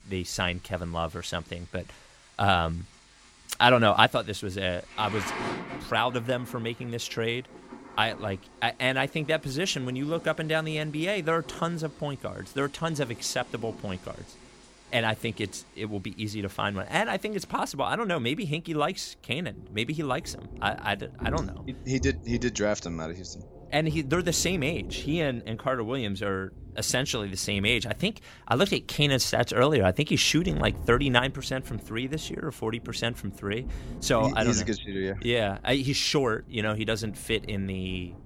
they signed Kevin Love or something. But um, I don't know. I thought this was a, I was proud of them for making this trade. I like, I, and I think that position, when you look up and down the NBA, there are tons of point guards. There are tons of acceptable point guards. And I think it's, it will be easy to find one. And I think it's possible. I don't know. Maybe Hinky likes Kanan. Maybe he likes him. I, I, I don't know. He did, he did draft him out of Houston. And he—they're the same age. He and, and Carter Williams are essentially the same age. I think I looked at Kanan's stats earlier. I think he's shooting like thirty-nine percent from three this year, or forty percent from three. So he's I don't a know. Good shooter, yeah, yeah I, he's short. You know, he doesn't fit in the,